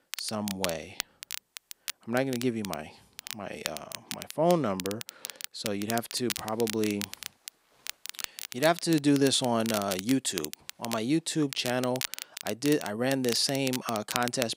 some way. I'm not going to give you my my uh, my phone number, so you'd have to probably. You'd have to do this on uh, YouTube on my YouTube channel. I did. I ran this same uh, contest